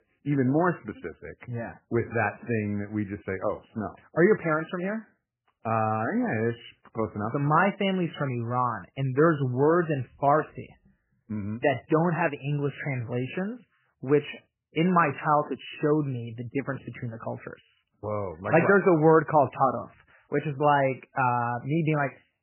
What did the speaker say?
even more specific yeah. with that thing that we just say, oh, snow. Are your parents from here? Uh, Yeah, ish, close enough. So, my family's from Iran, and there's words in Farsi mm-hmm. that don't have English translations, which in my childhood showed me the difference between the cultures. whoa. like, like what? there's a word called tarof, which is like, uh, me being like,